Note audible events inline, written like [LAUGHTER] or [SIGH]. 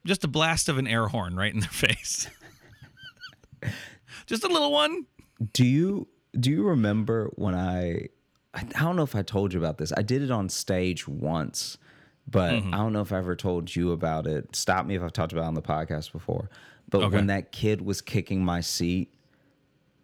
just a blast of an air horn right in their face. [LAUGHS] just a little one. Do you do you remember when I? I don't know if I told you about this. I did it on stage once, but mm-hmm. I don't know if I ever told you about it. Stop me if I've talked about it on the podcast before, but okay. when that kid was kicking my seat